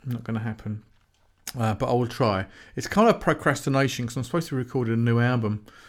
Not going to happen. Uh, but I will try. It's kind of procrastination because I'm supposed to be recording a new album.